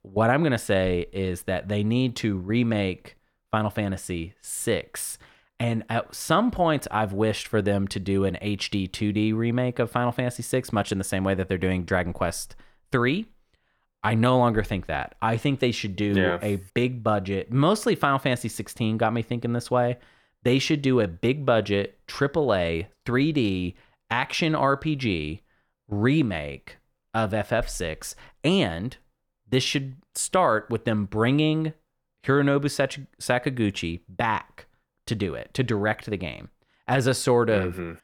what I'm going to say is that they need to remake Final Fantasy VI. And at some points, I've wished for them to do an HD 2D remake of Final Fantasy VI, much in the same way that they're doing Dragon Quest III. I no longer think that. I think they should do yeah. a big budget. Mostly Final Fantasy 16 got me thinking this way. They should do a big budget AAA 3D action RPG remake of FF6. And this should start with them bringing Hironobu Sakaguchi back to do it, to direct the game as a sort of